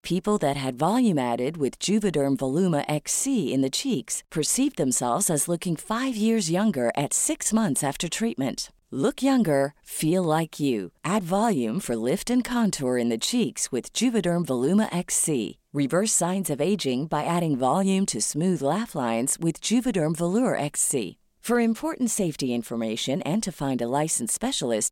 people that had volume added with Juvederm Voluma XC in the cheeks perceived themselves as looking 5 years younger at 6 months after treatment. Look younger, feel like you. Add volume for lift and contour in the cheeks with Juvederm Voluma XC. Reverse signs of aging by adding volume to smooth laugh lines with Juvederm Volure XC. For important safety information and to find a licensed specialist,